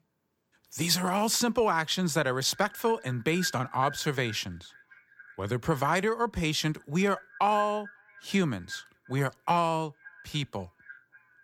These are all simple actions that are respectful and based on observations. Whether provider or patient, we are all humans. We are all people.